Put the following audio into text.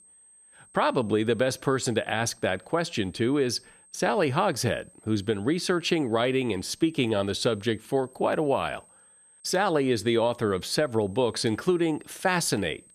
Probably the best person to ask that question to is Sally Hogshead, who's been researching, writing, and speaking on the subject for quite a while. Sally is the author of several books, including Fascinate